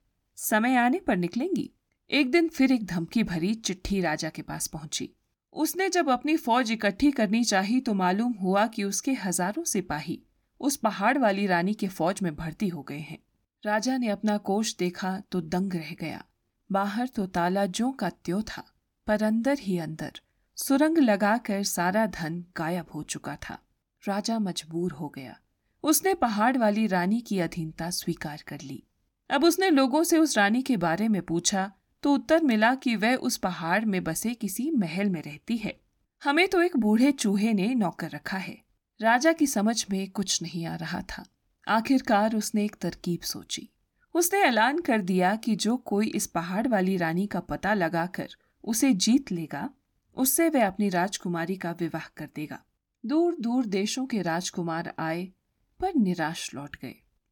समय आने पर निकलेंगी एक दिन फिर एक धमकी भरी चिट्ठी राजा के पास पहुंची उसने जब अपनी फौज इकट्ठी करनी चाही तो मालूम हुआ कि उसके हजारों सिपाही उस पहाड़ वाली रानी के फौज में भर्ती हो गए हैं राजा ने अपना कोष देखा तो दंग रह गया बाहर तो ताला ज्यो का त्यो था पर अंदर ही अंदर सुरंग लगा कर सारा धन गायब हो चुका था राजा मजबूर हो गया उसने पहाड़ वाली रानी की अधीनता स्वीकार कर ली अब उसने लोगों से उस रानी के बारे में पूछा तो उत्तर मिला कि वह उस पहाड़ में बसे किसी महल में रहती है हमें तो एक बूढ़े चूहे ने नौकर रखा है राजा की समझ में कुछ नहीं आ रहा था आखिरकार उसने एक तरकीब सोची उसने ऐलान कर दिया कि जो कोई इस पहाड़ वाली रानी का पता लगाकर उसे जीत लेगा उससे वे अपनी राजकुमारी का विवाह कर देगा दूर दूर देशों के राजकुमार आए पर निराश लौट गए